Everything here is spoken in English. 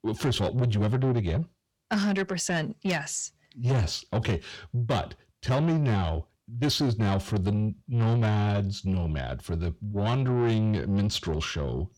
first of all, would you ever do it again? A hundred percent, yes. Yes. Okay. But tell me now this is now for the nomads nomad for the wandering minstrel show